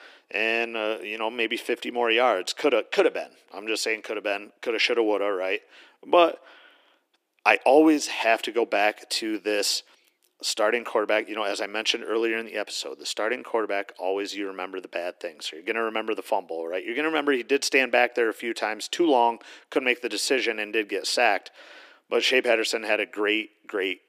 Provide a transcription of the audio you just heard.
And uh, you know maybe fifty more yards could have could have been. I'm just saying could have been could have should have woulda right. But I always have to go back to this starting quarterback. You know as I mentioned earlier in the episode, the starting quarterback always you remember the bad things. So you're gonna remember the fumble, right? You're gonna remember he did stand back there a few times too long, couldn't make the decision and did get sacked. But Shea Patterson had a great great